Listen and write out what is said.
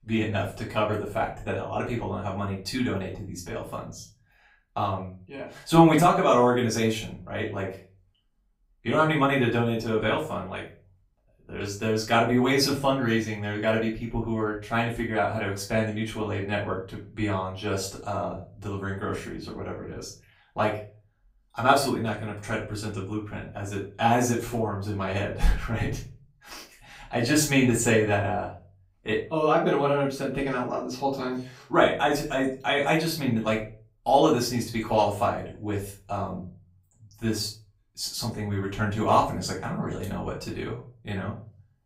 be enough to cover the fact that a lot of people don't have money to donate to these bail funds um, Yeah. so when we talk about organization right like if you don't have any money to donate to a bail fund like there's there's got to be ways of fundraising there's got to be people who are trying to figure out how to expand the mutual aid network to beyond just uh, delivering groceries or whatever it is like i'm absolutely not going to try to present a blueprint as it as it forms in my head right I just mean to say that uh it oh I've been 100% thinking out loud this whole time. Right. I I I just mean like all of this needs to be qualified with um this something we return to often it's like I don't really know what to do, you know?